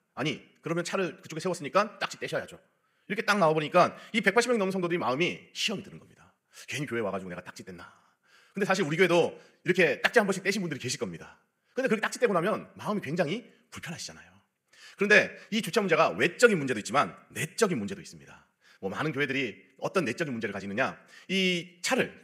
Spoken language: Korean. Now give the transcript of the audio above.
아니 그러면 차를 그쪽에 세웠으니까 딱지 떼셔야죠 이렇게 딱 나와버리니까 이 180명이 넘는 성도들이 마음이 시험이 드는 겁니다 괜히 교회 와가지고 내가 딱지 뗐나 근데 사실 우리 교회도 이렇게 딱지 한 번씩 떼신 분들이 계실 겁니다 근데 그렇게 딱지 떼고 나면 마음이 굉장히 불편하시잖아요 그런데 이 주차 문제가 외적인 문제도 있지만 내적인 문제도 있습니다 뭐 많은 교회들이 어떤 내적인 문제를 가지느냐. 이 차를,